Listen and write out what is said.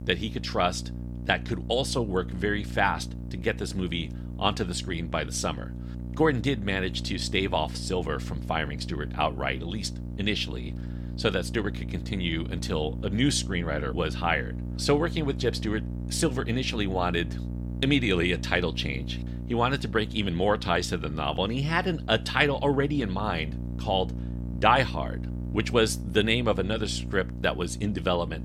that he could trust that could also work very fast to get this movie onto the screen by the summer. Gordon did manage to stave off Silver from firing Stewart outright, at least initially, so that Stewart could continue until a new screenwriter was hired. So, working with Jeff Stewart, Silver initially wanted immediately a title change. He wanted to break even more ties to the novel, and he had an, a title already in mind called Die Hard, which was the name of another script that was in development